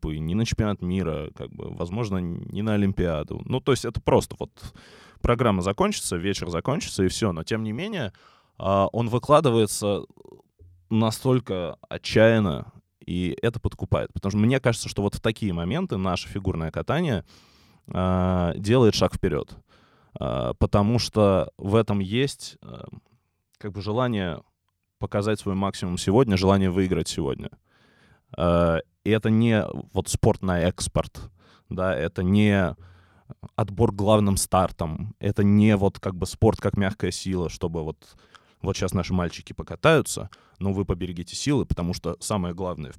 ни на чемпионат мира, как бы, возможно, ни на Олимпиаду. Ну, то есть это просто вот программа закончится, вечер закончится и все. Но, тем не менее, он выкладывается настолько отчаянно, и это подкупает. Потому что мне кажется, что вот в такие моменты наше фигурное катание делает шаг вперед. Потому что в этом есть как бы желание показать свой максимум сегодня, желание выиграть сегодня. И это не вот спорт на экспорт, да, это не отбор главным стартом, это не вот как бы спорт как мягкая сила, чтобы вот, вот сейчас наши мальчики покатаются, но вы поберегите силы, потому что самое главное